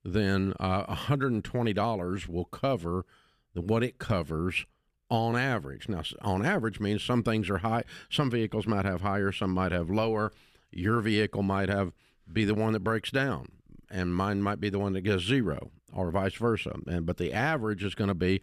then uh, $120 will cover what it covers on average. Now, on average means some things are high. Some vehicles might have higher, some might have lower. Your vehicle might have be the one that breaks down, and mine might be the one that gets zero, or vice versa. And But the average is going to be